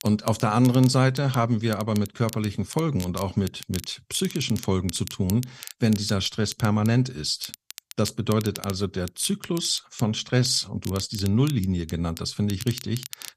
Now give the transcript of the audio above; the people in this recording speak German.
Und auf der anderen Seite haben wir aber mit körperlichen Folgen und auch mit, mit psychischen Folgen zu tun, wenn dieser Stress permanent ist. Das bedeutet also der Zyklus von Stress. Und du hast diese Nulllinie genannt. Das finde ich richtig.